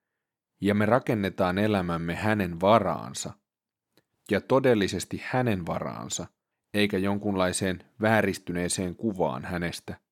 ja me rakennetaan elämämme hänen varaansa, ja todellisesti hänen varaansa, eikä jonkunlaiseen vääristyneeseen kuvaan hänestä,